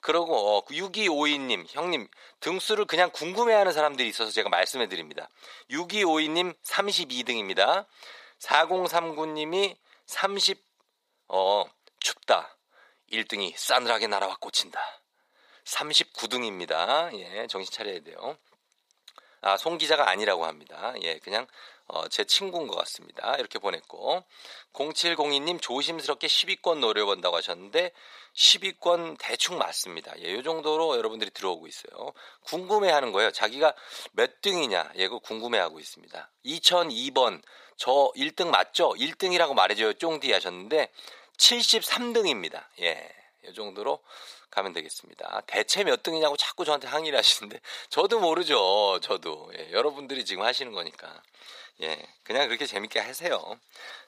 그리고 어, 6252님, 형님, 등수를 그냥 궁금해하는 사람들이 있어서 제가 말씀해 드립니다. 6252님 32등입니다. 403군님이 30 어, 춥다. 1등이 싸늘하게 날아와 꽂힌다 39등입니다. 예, 정신 차려야 돼요. 아, 송 기자가 아니라고 합니다. 예, 그냥 어, 제 친구인 것 같습니다. 이렇게 보냈고. 0702님 조심스럽게 1 0권 노려본다고 하셨는데, 1 0권 대충 맞습니다. 예, 이 정도로 여러분들이 들어오고 있어요. 궁금해 하는 거예요. 자기가 몇 등이냐? 예, 그 궁금해 하고 있습니다. 2002번, 저 1등 맞죠? 1등이라고 말해줘요. 쫑디 하셨는데, 73등입니다. 예, 이 정도로. 가면 되겠습니다 대체 몇 등이냐고 자꾸 저한테 항의를 하시는데 저도 모르죠 저도 예, 여러분들이 지금 하시는 거니까 예, 그냥 그렇게 재밌게 하세요